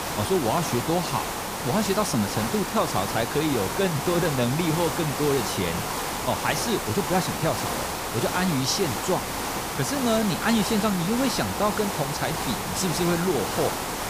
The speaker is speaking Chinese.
。哦，说，我要学多好，我要学到什么程度，跳槽才可以有更多的能力或更多的钱？哦，还是我就不要想跳槽了，我就安于现状。可是呢，你安于现状，你又会想到跟同才比，你是不是会落后